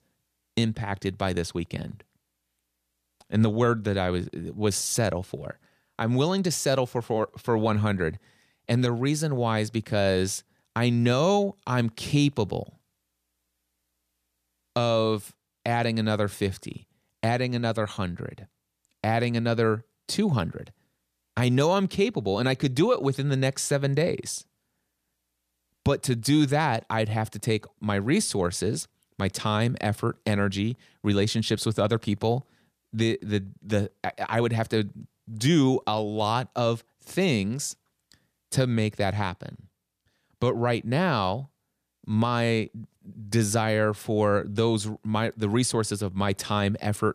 impacted by this weekend and the word that i was was settle for i'm willing to settle for for, for 100 and the reason why is because i know i'm capable of adding another 50, adding another 100, adding another 200. I know I'm capable and I could do it within the next 7 days. But to do that, I'd have to take my resources, my time, effort, energy, relationships with other people, the the the I would have to do a lot of things to make that happen. But right now, my desire for those my the resources of my time effort